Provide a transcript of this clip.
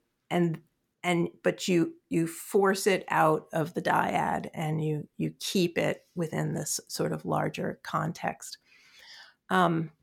and and but you you force it out of the dyad and you you keep it within this sort of larger context. Um,